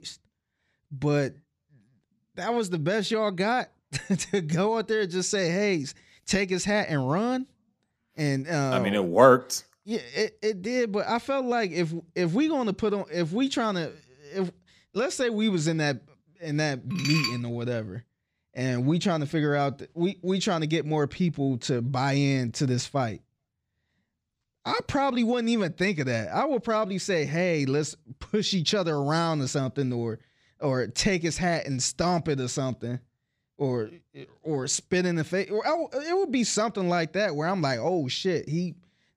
but that was the best y'all got to go out there and just say hey take his hat and run and uh, i mean it worked yeah it, it did but i felt like if if we going to put on if we trying to if let's say we was in that in that meeting or whatever and we trying to figure out that we we trying to get more people to buy in to this fight I probably wouldn't even think of that. I would probably say, "Hey, let's push each other around or something," or, or take his hat and stomp it or something, or, or spit in the face. It would be something like that where I'm like, "Oh shit, he